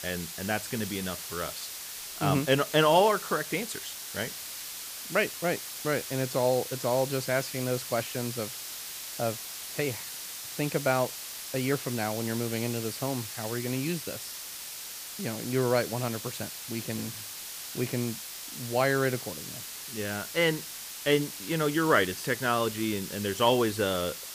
and and that's going to be enough for us. Um, Mm -hmm. And and all our correct answers, right? Right, right, right. And it's all it's all just asking those questions of of Hey, think about a year from now when you're moving into this home, how are you going to use this? You know, you were right, one hundred percent. We can we can wire it accordingly. Yeah, and and you know, you're right. It's technology, and and there's always a